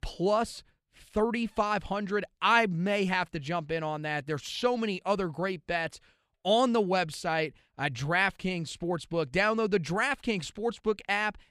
plus thirty five hundred. I may have to jump in on that. There's so many other great bets on the website at DraftKings Sportsbook. Download the DraftKings Sportsbook app